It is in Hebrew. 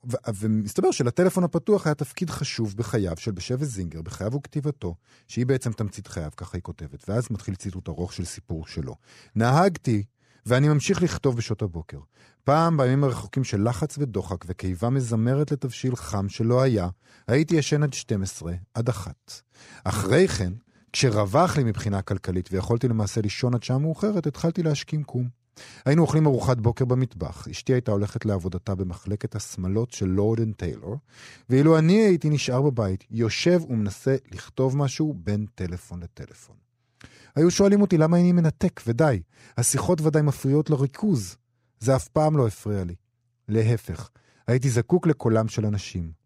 ומסתבר שלטלפון הפתוח היה תפקיד חשוב בחייו של בשבט זינגר, בחייו וכתיבתו, שהיא בעצם תמצית חייו, ככה היא כותבת, ואז מתחיל ציטוט ארוך של סיפור שלו. נהגתי, ואני ממשיך לכתוב בשעות הבוקר. פעם, בימים הרחוקים של לחץ ודוחק וקיבה מזמרת לתבשיל חם שלא היה, הייתי ישן עד 12, עד אחת. אחרי כן, כשרווח לי מבחינה כלכלית ויכולתי למעשה לישון עד שעה מאוחרת, התחלתי להשכים קום. היינו אוכלים ארוחת בוקר במטבח, אשתי הייתה הולכת לעבודתה במחלקת השמלות של לורד אנד טיילור, ואילו אני הייתי נשאר בבית, יושב ומנסה לכתוב משהו בין טלפון לטלפון. היו שואלים אותי למה אני מנתק, ודי. השיחות ודאי מפריעות לריכוז. זה אף פעם לא הפריע לי. להפך, הייתי זקוק לקולם של אנשים,